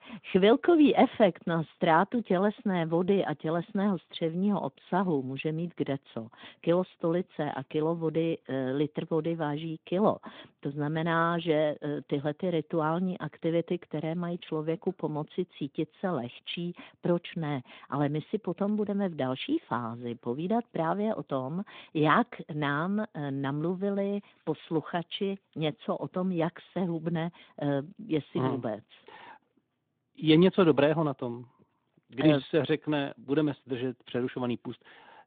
chvilkový efekt na ztrátu tělesné vody a tělesného střevního obsahu může mít kde co. Kilo stolice a kilo vody, litr vody váží kilo. To znamená, že tyhle ty rituální aktivity, které mají člověku pomoci cítit se lehčí, proč ne? Ale my si potom budeme v další fázi povídat právě o tom, jak nám namluvili posluchači něco o tom, jak se hubne, jestli vůbec. Je něco dobrého na tom, když se řekne budeme držet přerušovaný půst.